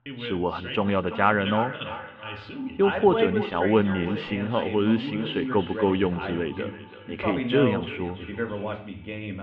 是我很重要的家人哦。又或者你想要问年薪哈、哦，或者是薪水够不够用之类的，你可以这样说